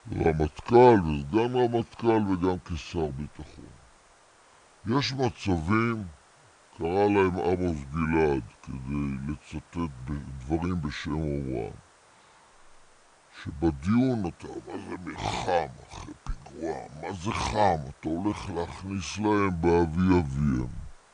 וסגן רמטכ"ל וגם כשר ביטחון. יש מצבים, קרא להם עמוס גלעד כדי לצטט ב- דברים בשם אומרם, שבדיון אתה, מה זה מלחם אחרי פיגוע, מה זה חם, אתה הולך להכניס להם באבי אביהם,